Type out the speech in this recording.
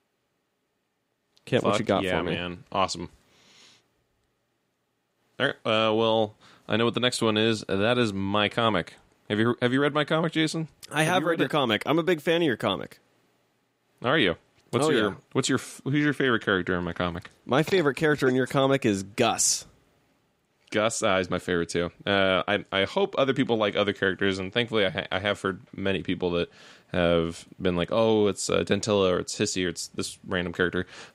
can't Fuck what you got yeah, for me man awesome all right uh, well i know what the next one is that is my comic have you have you read my comic jason have i have you read, read your comic i'm a big fan of your comic How are you What's, oh, your, yeah. what's your who's your favorite character in my comic my favorite character in your comic is gus gus i ah, is my favorite too uh, i I hope other people like other characters and thankfully i ha- I have heard many people that have been like oh it's uh, dentilla or it's hissy or it's this random character